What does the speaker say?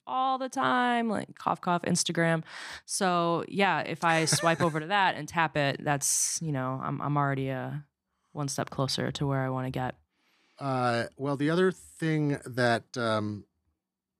all the time, like cough, cough, Instagram. So yeah, if I swipe over to that and tap it, that's, you know, I'm, I'm already a uh, one step closer to where I want to get. Uh, well, the other thing that um,